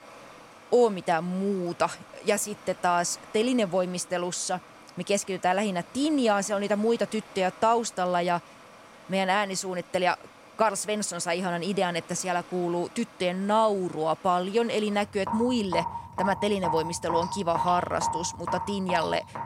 ole mitään muuta. Ja sitten taas telinevoimistelussa – me keskitytään lähinnä Tinjaan, se on niitä muita tyttöjä taustalla ja meidän äänisuunnittelija Carl Svensson sai ihanan idean, että siellä kuuluu tyttöjen naurua paljon. Eli näkyy, että muille tämä telinevoimistelu on kiva harrastus, mutta Tinjalle,